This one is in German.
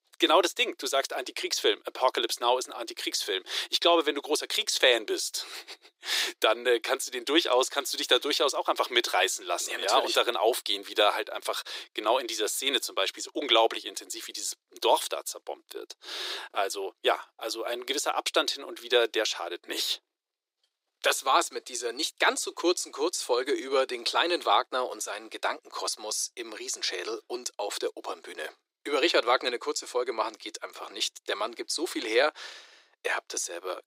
Genau das Ding, du sagst Antikriegsfilm. Apocalypse Now ist ein Antikriegsfilm. Ich glaube, wenn du großer Kriegsfan bist, dann äh, kannst du den durchaus, kannst du dich da durchaus auch einfach mitreißen lassen ja, ja, und darin aufgehen, wie da halt einfach genau in dieser Szene zum Beispiel so unglaublich intensiv wie dieses Dorf da zerbombt wird. Also, ja, also ein gewisser Abstand hin und wieder, der schadet nicht. Das war's mit dieser nicht ganz so kurzen Kurzfolge über den kleinen Wagner und seinen Gedankenkosmos im Riesenschädel und auf der Opernbühne. Über Richard Wagner eine kurze Folge machen geht einfach nicht. Der Mann gibt so viel her. Er habt das selber